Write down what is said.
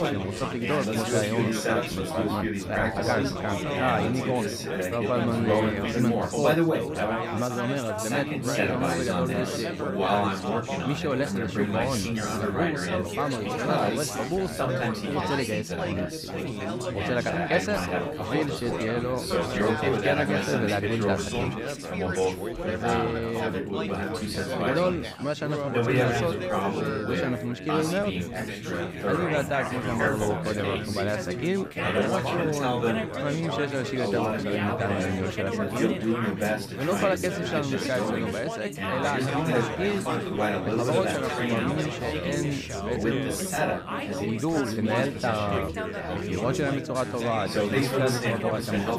רוצות לגדול, כמו שהיום כולם שומעים כל הזמן, ישראל הנפקה, הנפקה, יוניקרון, כולם כל הזמן uh, עושים הנפקות. כן, אז מה זה אומר? אז באמת, אז מה שזה אומר בגדול זה שמי שהולך לשוק ההון לבורסה בפעם הראשונה, דורס בבורסה, הוא רוצה לגייס הון מהציבור. הוא רוצה לקחת כסף בשביל שתהיה לו אפשרות להשקיע את הכסף ולהגדיל את העסקים שלו. אוקיי. זה בגדול, מה שאנחנו רוצים לעשות בזה שאנחנו משקיעים במניות. אני ואתה, כמו שאמרנו קודם, אנחנו בעלי עסקים, אבל אנחנו מאמינים שיש אנשים יותר מוכסרים איתנו בניהול של עסקים. ולא כל הכסף שלנו מושקע אצלנו בעסק, אלא אנחנו משקיעים בחברות שאנחנו מאמינים שהן בעצם ידעו לנהל את המכירות שלהן בצורה טובה, את השיווק שלהן בצורה טובה, את